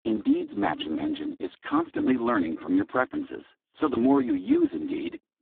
Indeed's matching engine is constantly learning from your preferences. So the more you use Indeed,